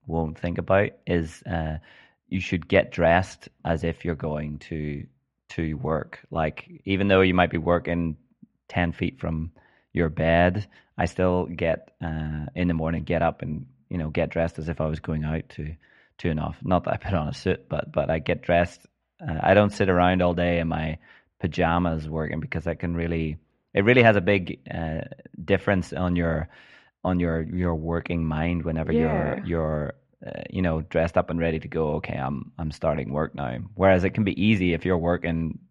won't think about is uh, you should get dressed as if you're going to you work like even though you might be working 10 feet from your bed i still get uh, in the morning get up and you know get dressed as if i was going out to turn off not that i put on a suit but but i get dressed uh, i don't sit around all day in my pajamas working because i can really it really has a big uh, difference on your on your your working mind whenever yeah. you're you're uh, you know, dressed up and ready to go, okay, I'm, I'm starting work now. Whereas it can be easy if you're working,